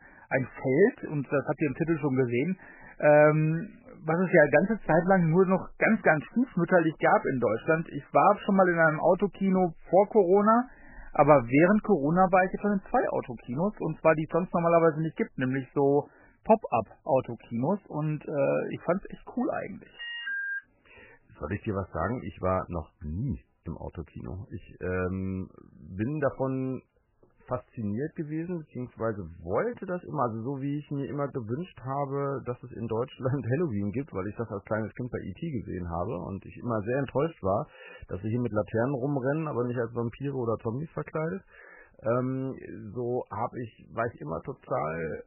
ein Feld, und das habt ihr im Titel schon gesehen, ähm, was es ja eine ganze Zeit lang nur noch ganz, ganz stiefmütterlich gab in Deutschland. Ich war schon mal in einem Autokino vor Corona, aber während Corona war ich jetzt schon in zwei Autokinos, und zwar die es sonst normalerweise nicht gibt, nämlich so. Pop-up Autokinos und äh, ich fand es echt cool, eigentlich. Soll ich dir was sagen? Ich war noch nie im Autokino. Ich ähm, bin davon fasziniert gewesen beziehungsweise wollte das immer also so wie ich mir immer gewünscht habe dass es in Deutschland Halloween gibt weil ich das als kleines Kind bei ET gesehen habe und ich immer sehr enttäuscht war, dass wir hier mit Laternen rumrennen, aber nicht als Vampire oder Zombies verkleidet ähm, so habe ich war ich immer total äh,